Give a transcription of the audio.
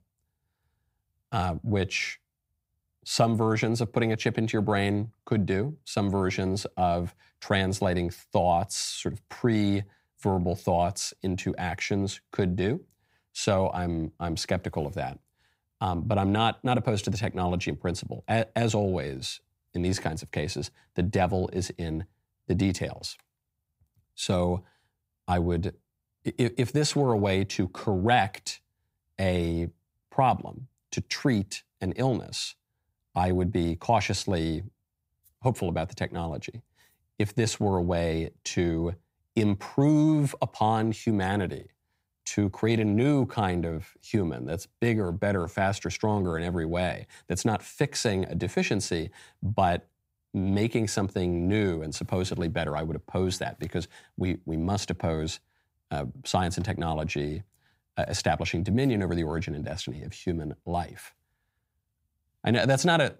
uh, which some versions of putting a chip into your brain could do. Some versions of translating thoughts, sort of pre verbal thoughts, into actions could do. So I'm, I'm skeptical of that. Um, but I'm not, not opposed to the technology in principle. A- as always in these kinds of cases, the devil is in the details. So I would if, if this were a way to correct a problem, to treat an illness. I would be cautiously hopeful about the technology. If this were a way to improve upon humanity, to create a new kind of human that's bigger, better, faster, stronger in every way, that's not fixing a deficiency, but making something new and supposedly better, I would oppose that because we, we must oppose uh, science and technology uh, establishing dominion over the origin and destiny of human life. I know that's not a,